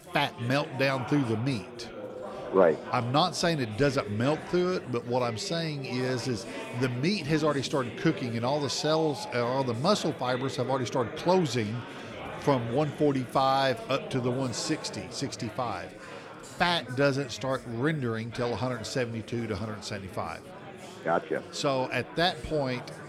fat melt down through the meat right i'm not saying it doesn't melt through it but what i'm saying is is the meat has already started cooking and all the cells all the muscle fibers have already started closing from 145 up to the 160 65 fat doesn't start rendering till 172 to 175. Gotcha. So at that point,